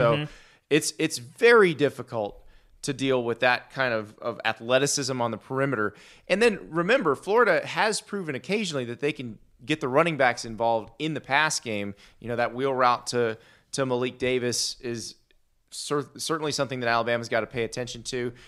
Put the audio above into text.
mm-hmm. it's it's very difficult to deal with that kind of, of athleticism on the perimeter. And then remember, Florida has proven occasionally that they can get the running backs involved in the pass game. You know, that wheel route to to Malik Davis is cer- certainly something that Alabama's got to pay attention to,